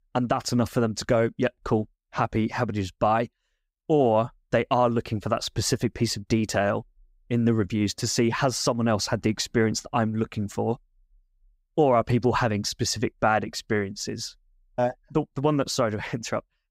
and that's enough for them to go, yeah, cool, happy, how about you just buy? Or they are looking for that specific piece of detail in the reviews to see has someone else had the experience that I'm looking for? Or are people having specific bad experiences? Uh- the, the one that, sorry to interrupt.